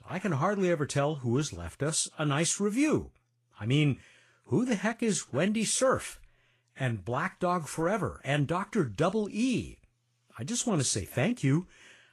I can hardly ever tell who has left us a nice review. I mean, who the heck is Wendy Surf and Black Dog Forever and Doctor Double E? I just want to say thank you.